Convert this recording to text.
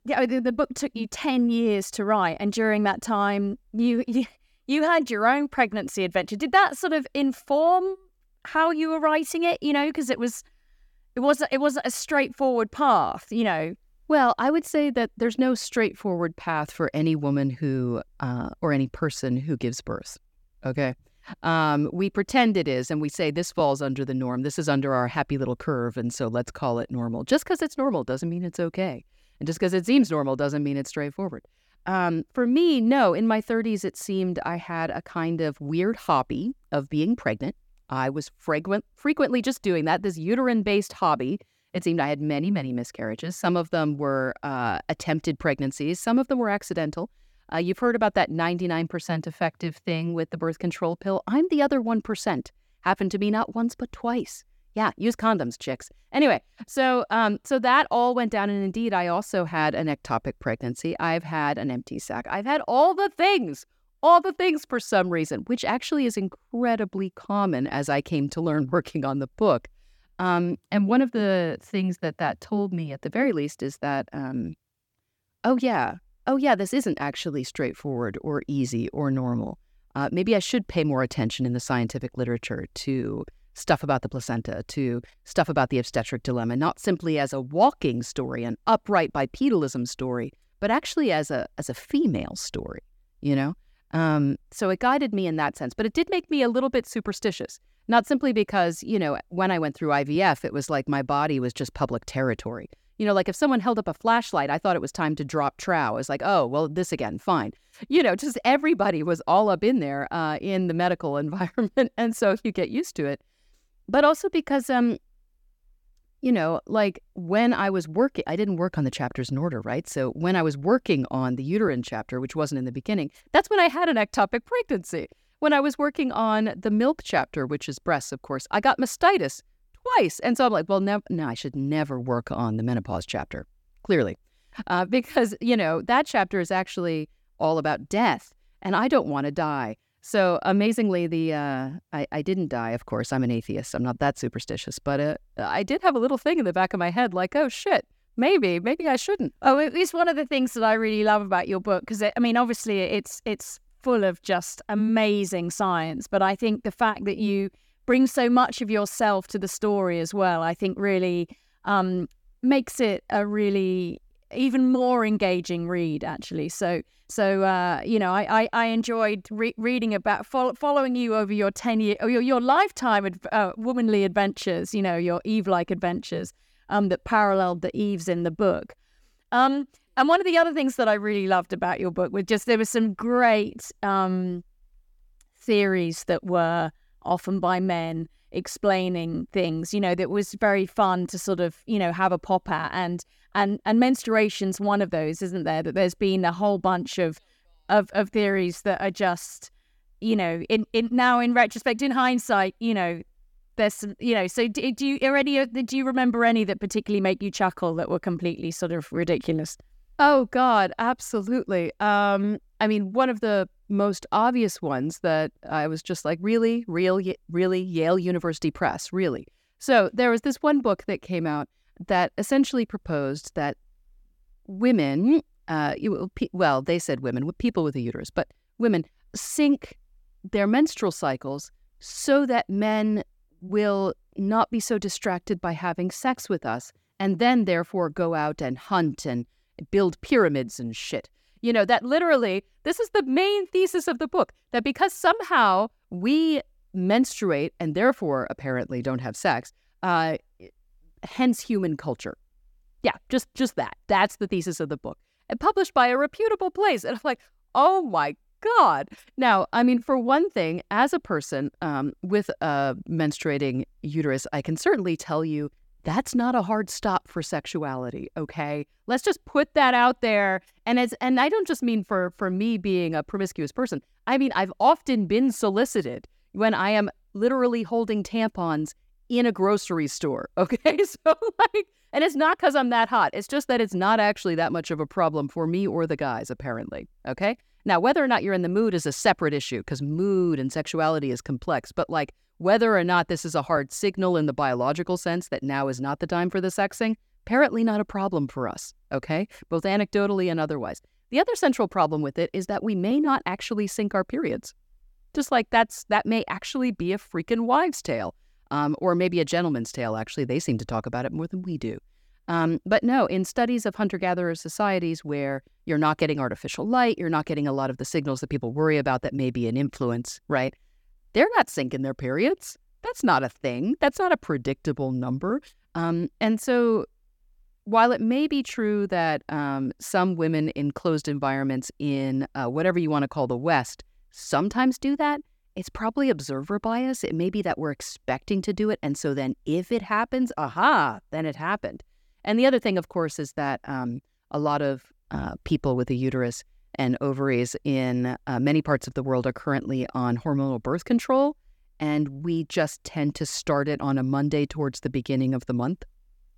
yeah, the, the book took you 10 years to write and during that time you, you you had your own pregnancy adventure did that sort of inform how you were writing it you know because it was it wasn't it wasn't a straightforward path you know well i would say that there's no straightforward path for any woman who uh, or any person who gives birth okay um, We pretend it is, and we say this falls under the norm. This is under our happy little curve, and so let's call it normal. Just because it's normal doesn't mean it's okay. And just because it seems normal doesn't mean it's straightforward. Um, For me, no. In my 30s, it seemed I had a kind of weird hobby of being pregnant. I was frequent, frequently just doing that, this uterine based hobby. It seemed I had many, many miscarriages. Some of them were uh, attempted pregnancies, some of them were accidental. Uh, you've heard about that ninety-nine percent effective thing with the birth control pill. I'm the other one percent. Happened to be not once but twice. Yeah, use condoms, chicks. Anyway, so um, so that all went down, and indeed, I also had an ectopic pregnancy. I've had an empty sack. I've had all the things, all the things for some reason, which actually is incredibly common. As I came to learn working on the book, um, and one of the things that that told me at the very least is that um, oh yeah. Oh yeah, this isn't actually straightforward or easy or normal. Uh, maybe I should pay more attention in the scientific literature to stuff about the placenta, to stuff about the obstetric dilemma, not simply as a walking story, an upright bipedalism story, but actually as a as a female story, you know. Um, so it guided me in that sense, but it did make me a little bit superstitious. Not simply because you know when I went through IVF, it was like my body was just public territory. You know, like if someone held up a flashlight, I thought it was time to drop trow. I was like, oh, well, this again, fine. You know, just everybody was all up in there uh, in the medical environment. And so you get used to it. But also because, um, you know, like when I was working, I didn't work on the chapters in order, right? So when I was working on the uterine chapter, which wasn't in the beginning, that's when I had an ectopic pregnancy. When I was working on the milk chapter, which is breasts, of course, I got mastitis. Twice. And so I'm like, well, ne- no, I should never work on the menopause chapter, clearly, uh, because, you know, that chapter is actually all about death and I don't want to die. So amazingly, the uh, I-, I didn't die. Of course, I'm an atheist. I'm not that superstitious, but uh, I did have a little thing in the back of my head like, oh, shit, maybe, maybe I shouldn't. Oh, at least one of the things that I really love about your book, because, I mean, obviously it's it's full of just amazing science. But I think the fact that you. Bring so much of yourself to the story as well, I think really um, makes it a really even more engaging read, actually. So, so uh, you know, I I, I enjoyed re- reading about fo- following you over your 10 year, your, your lifetime of ad- uh, womanly adventures, you know, your Eve like adventures um, that paralleled the Eve's in the book. Um, and one of the other things that I really loved about your book was just there were some great um, theories that were often by men explaining things, you know, that was very fun to sort of, you know, have a pop at and, and, and menstruation's one of those, isn't there, that there's been a whole bunch of, of, of theories that are just, you know, in, in now in retrospect, in hindsight, you know, there's, some, you know, so do, do you, are any, do you remember any that particularly make you chuckle that were completely sort of ridiculous? Oh God, absolutely. Um, I mean, one of the most obvious ones that I was just like, really, really, really, Yale University Press, really. So there was this one book that came out that essentially proposed that women, uh, well, they said women, people with a uterus, but women sink their menstrual cycles so that men will not be so distracted by having sex with us and then therefore go out and hunt and build pyramids and shit. You know that literally. This is the main thesis of the book that because somehow we menstruate and therefore apparently don't have sex, uh, hence human culture. Yeah, just just that. That's the thesis of the book, and published by a reputable place. And I'm like, oh my god. Now, I mean, for one thing, as a person um, with a menstruating uterus, I can certainly tell you. That's not a hard stop for sexuality, okay? Let's just put that out there. And as, and I don't just mean for, for me being a promiscuous person. I mean I've often been solicited when I am literally holding tampons in a grocery store. Okay. So like and it's not because I'm that hot. It's just that it's not actually that much of a problem for me or the guys, apparently. Okay? Now, whether or not you're in the mood is a separate issue because mood and sexuality is complex, but like whether or not this is a hard signal in the biological sense that now is not the time for the sexing apparently not a problem for us okay both anecdotally and otherwise the other central problem with it is that we may not actually sync our periods. just like that's that may actually be a freaking wives tale um, or maybe a gentleman's tale actually they seem to talk about it more than we do um, but no in studies of hunter-gatherer societies where you're not getting artificial light you're not getting a lot of the signals that people worry about that may be an influence right. They're not sinking their periods. That's not a thing. That's not a predictable number. Um, and so, while it may be true that um, some women in closed environments in uh, whatever you want to call the West sometimes do that, it's probably observer bias. It may be that we're expecting to do it. And so, then if it happens, aha, then it happened. And the other thing, of course, is that um, a lot of uh, people with a uterus and ovaries in uh, many parts of the world are currently on hormonal birth control and we just tend to start it on a monday towards the beginning of the month